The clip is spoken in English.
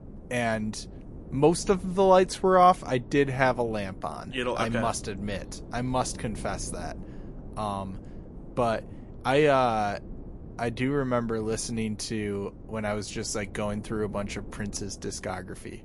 and. Most of the lights were off. I did have a lamp on. Okay. I must admit. I must confess that. Um, but I, uh, I do remember listening to when I was just like going through a bunch of Prince's discography.